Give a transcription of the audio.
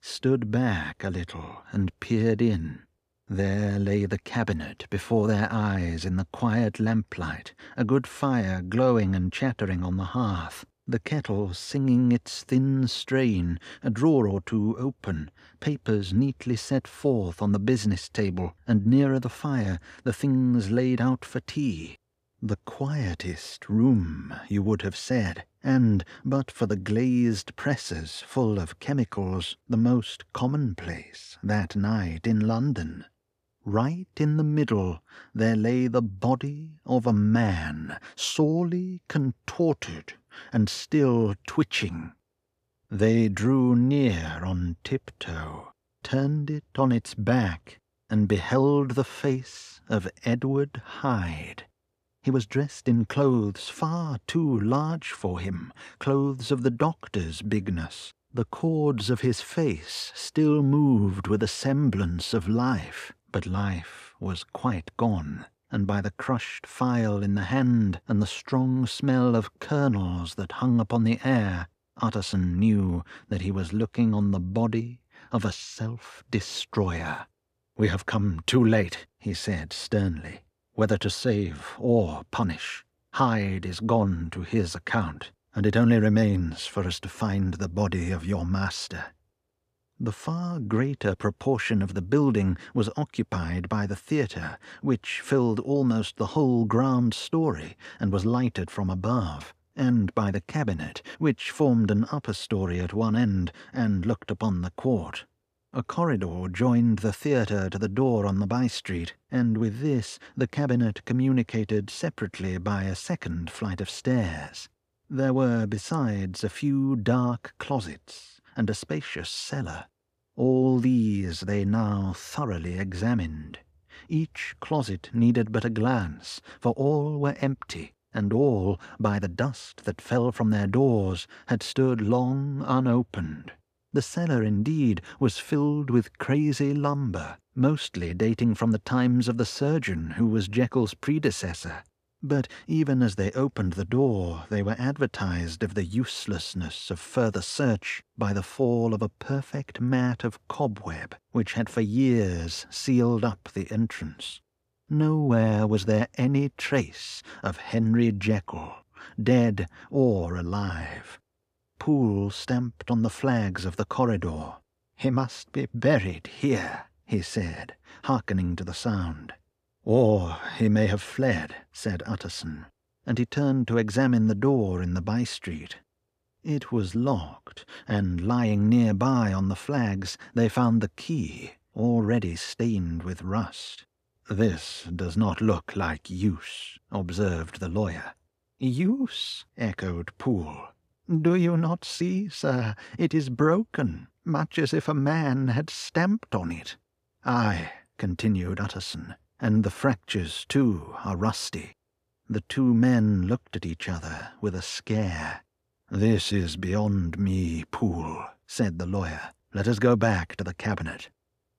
stood back a little and peered in. There lay the cabinet before their eyes in the quiet lamplight, a good fire glowing and chattering on the hearth, the kettle singing its thin strain, a drawer or two open, papers neatly set forth on the business table, and nearer the fire the things laid out for tea. The quietest room, you would have said, and, but for the glazed presses full of chemicals, the most commonplace that night in London. Right in the middle there lay the body of a man, sorely contorted and still twitching. They drew near on tiptoe, turned it on its back, and beheld the face of Edward Hyde. He was dressed in clothes far too large for him, clothes of the doctor's bigness. The cords of his face still moved with a semblance of life but life was quite gone and by the crushed file in the hand and the strong smell of kernels that hung upon the air utterson knew that he was looking on the body of a self-destroyer we have come too late he said sternly whether to save or punish hyde is gone to his account and it only remains for us to find the body of your master the far greater proportion of the building was occupied by the theatre which filled almost the whole ground story and was lighted from above and by the cabinet which formed an upper story at one end and looked upon the court a corridor joined the theatre to the door on the by-street and with this the cabinet communicated separately by a second flight of stairs there were besides a few dark closets and a spacious cellar. All these they now thoroughly examined. Each closet needed but a glance, for all were empty, and all, by the dust that fell from their doors, had stood long unopened. The cellar, indeed, was filled with crazy lumber, mostly dating from the times of the surgeon who was Jekyll's predecessor. But even as they opened the door they were advertised of the uselessness of further search by the fall of a perfect mat of cobweb which had for years sealed up the entrance. Nowhere was there any trace of Henry Jekyll, dead or alive. Poole stamped on the flags of the corridor. "He must be buried here," he said, hearkening to the sound. Or he may have fled, said Utterson, and he turned to examine the door in the by-street. It was locked, and lying nearby on the flags they found the key already stained with rust. This does not look like use, observed the lawyer. Use? echoed Poole. Do you not see, sir, it is broken, much as if a man had stamped on it? Aye, continued Utterson and the fractures too are rusty the two men looked at each other with a scare this is beyond me poole said the lawyer let us go back to the cabinet